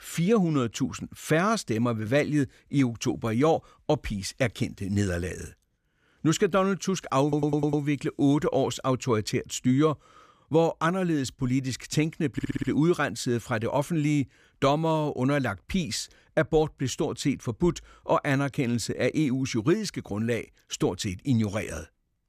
400.000 færre stemmer ved valget i oktober i år, og PIS erkendte nederlaget. Nu skal Donald Tusk afvikle otte års autoritært styre, hvor anderledes politisk tænkende blev udrenset fra det offentlige, dommer underlagt PIS, abort blev stort set forbudt, og anerkendelse af EU's juridiske grundlag stort set ignoreret.